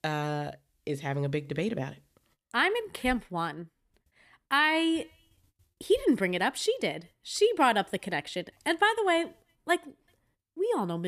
uh, is having a big debate about it i'm in camp one i he didn't bring it up she did she brought up the connection and by the way like we all know